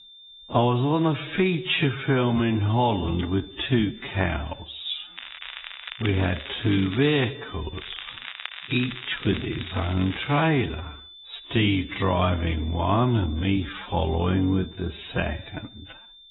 I was on a feature film in Holland with two cows. We had two vehicles, each with its own trailer, Steve driving one and me following with the second.